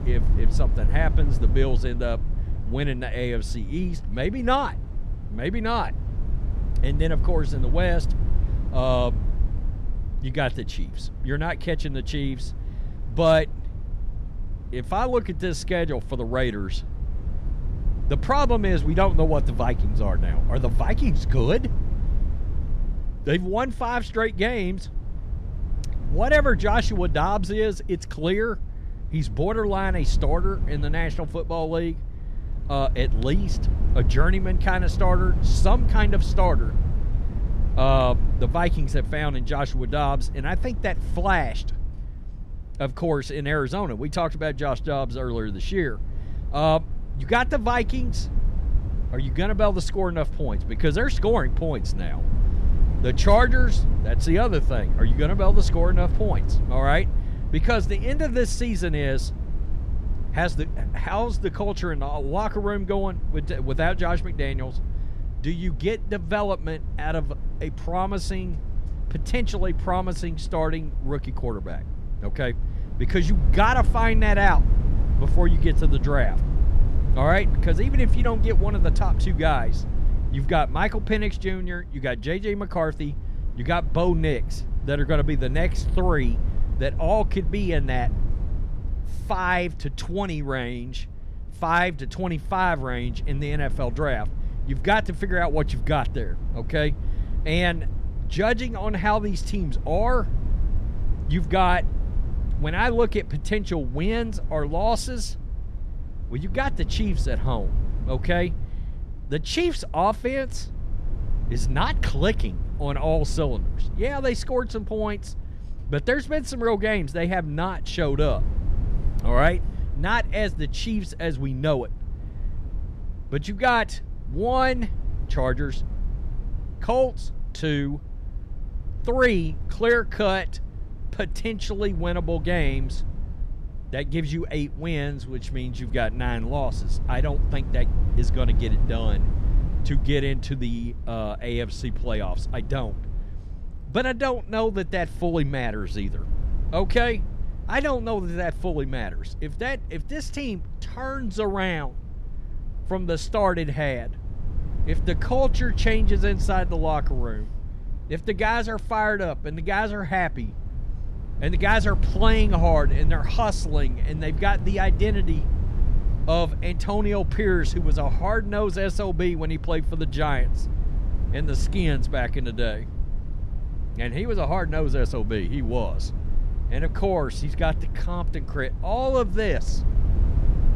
if if something happens, the Bills end up winning the AFC East, maybe not. Maybe not. And then of course in the West, um you got the Chiefs. You're not catching the Chiefs, but if I look at this schedule for the Raiders, the problem is we don't know what the Vikings are now. Are the Vikings good? They've won five straight games. Whatever Joshua Dobbs is, it's clear he's borderline a starter in the National Football League, uh, at least a journeyman kind of starter, some kind of starter. Um, the Vikings have found in Joshua Dobbs, and I think that flashed, of course, in Arizona. We talked about Josh Dobbs earlier this year. Uh, you got the Vikings. Are you going to be able to score enough points? Because they're scoring points now the chargers that's the other thing are you going to be able to score enough points all right because the end of this season is has the how's the culture in the locker room going with, without josh mcdaniels do you get development out of a promising potentially promising starting rookie quarterback okay because you got to find that out before you get to the draft all right because even if you don't get one of the top two guys You've got Michael Penix Jr., you've got JJ McCarthy, you've got Bo Nix that are going to be the next three that all could be in that 5 to 20 range, 5 to 25 range in the NFL draft. You've got to figure out what you've got there, okay? And judging on how these teams are, you've got, when I look at potential wins or losses, well, you've got the Chiefs at home, okay? The Chiefs' offense is not clicking on all cylinders. Yeah, they scored some points, but there's been some real games they have not showed up. All right? Not as the Chiefs as we know it. But you've got one Chargers, Colts, two, three clear cut, potentially winnable games. That gives you eight wins, which means you've got nine losses. I don't think that is going to get it done to get into the uh, afc playoffs i don't but i don't know that that fully matters either okay i don't know that that fully matters if that if this team turns around from the start it had if the culture changes inside the locker room if the guys are fired up and the guys are happy and the guys are playing hard and they're hustling and they've got the identity of antonio pierce who was a hard-nosed sob when he played for the giants and the skins back in the day and he was a hard-nosed sob he was and of course he's got the compton crit all of this